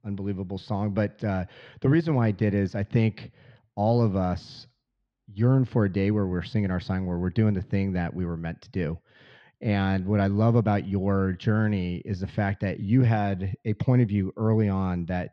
unbelievable song. But uh, the reason why I did is I think all of us yearn for a day where we're singing our song, where we're doing the thing that we were meant to do. And what I love about your journey is the fact that you had a point of view early on that